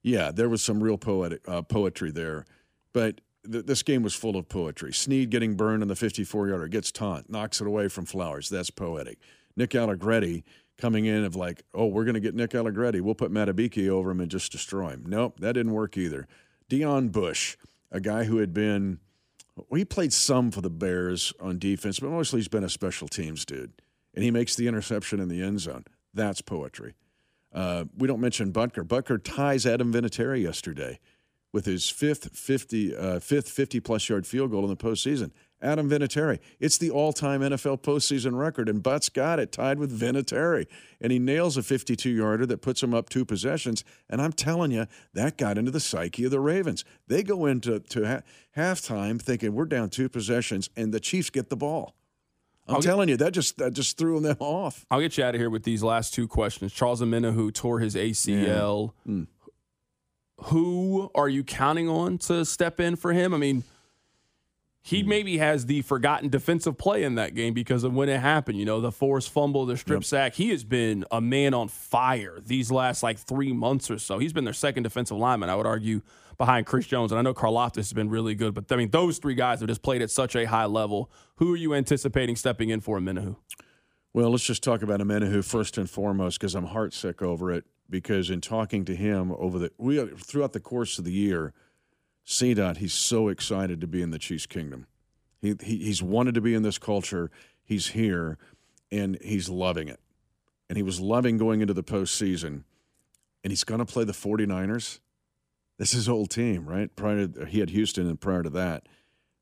yeah, there was some real poetic uh, poetry there. But this game was full of poetry. Sneed getting burned on the 54-yarder gets taunt, knocks it away from Flowers. That's poetic. Nick Allegretti coming in of like, oh, we're going to get Nick Allegretti. We'll put Matabiki over him and just destroy him. Nope, that didn't work either. Dion Bush, a guy who had been, well, he played some for the Bears on defense, but mostly he's been a special teams dude, and he makes the interception in the end zone. That's poetry. Uh, we don't mention Butker. Butker ties Adam Vinatieri yesterday. With his fifth 50, uh, fifth fifth fifty plus yard field goal in the postseason, Adam Vinatieri—it's the all time NFL postseason record—and Butts got it tied with Vinatieri, and he nails a fifty two yarder that puts him up two possessions. And I'm telling you, that got into the psyche of the Ravens. They go into to ha- halftime thinking we're down two possessions, and the Chiefs get the ball. I'm I'll telling get, you that just that just threw them off. I'll get you out of here with these last two questions. Charles Minna, who tore his ACL. Yeah. Mm-hmm. Who are you counting on to step in for him? I mean, he maybe has the forgotten defensive play in that game because of when it happened. You know, the forced fumble, the strip yep. sack. He has been a man on fire these last, like, three months or so. He's been their second defensive lineman, I would argue, behind Chris Jones. And I know Carl has been really good. But, I mean, those three guys have just played at such a high level. Who are you anticipating stepping in for, Amenahu? Well, let's just talk about Amenahu first and foremost because I'm heartsick over it. Because in talking to him over the we, throughout the course of the year, Cdot, he's so excited to be in the Chiefs Kingdom. He, he, he's wanted to be in this culture, he's here, and he's loving it. And he was loving going into the postseason, and he's going to play the 49ers. This his old team, right? Prior to, he had Houston and prior to that.